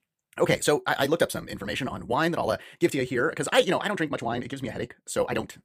okay, so I, I looked up some information on wine that I'll uh, give to you here, because I, you know, I don't drink much wine. It gives me a headache, so I don't